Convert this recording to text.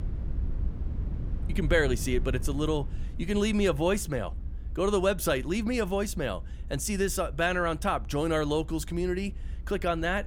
You can barely see it, but it's a little. You can leave me a voicemail. Go to the website. Leave me a voicemail and see this banner on top. Join our locals community. Click on that